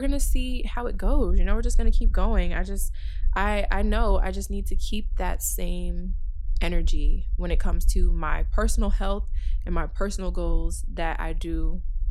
gonna see how it goes. You know, we're just gonna keep going. I just I I know I just need to keep that same. Energy when it comes to my personal health and my personal goals that I do